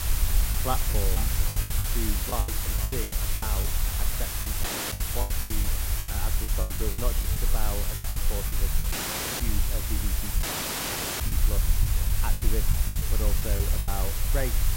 platform to write and sing about Acceptance and equality, uh, as this song does, not just about, as we said before, she's a huge LGBTQ plus activist, but also about race,